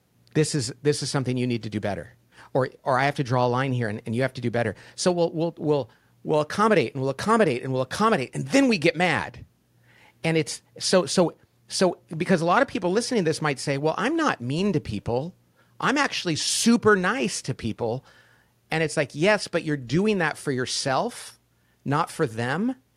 this is this is something you need to do better or or i have to draw a line here and, and you have to do better so we'll we'll we'll We'll accommodate and we'll accommodate and we'll accommodate. And then we get mad. And it's so, so, so, because a lot of people listening to this might say, well, I'm not mean to people. I'm actually super nice to people. And it's like, yes, but you're doing that for yourself, not for them.